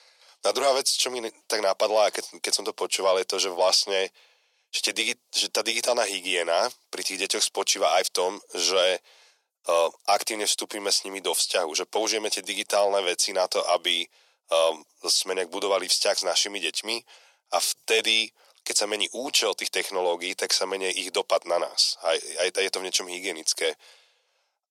A druhá věc, čo mi tak napadla, keď jsem keď to počúval, je to, že vlastně že ta digitálna hygiena pri tých deťoch spočíva aj v tom, že aktivně aktívne vstupíme s nimi do vzťahu, že použijeme ty digitálne veci na to, aby sme nejak budovali vzťah s našimi deťmi a vtedy keď sa mení účel tých technológií, tak sa mení ich dopad na nás. Aj je to v něčem hygienické.